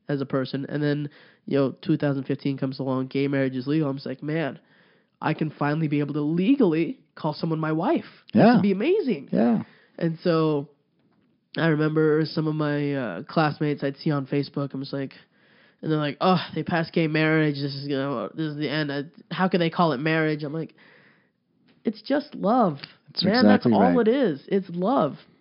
as a person. And then, you know, 2015 comes along. Gay marriage is legal. I'm just like, man, I can finally be able to legally call someone my wife. This yeah, this would be amazing. Yeah. And so, I remember some of my uh, classmates I'd see on Facebook. I'm just like, and they're like, oh, they passed gay marriage. This is you know, This is the end. How can they call it marriage? I'm like, it's just love, that's man. Exactly that's right. all it is. It's love.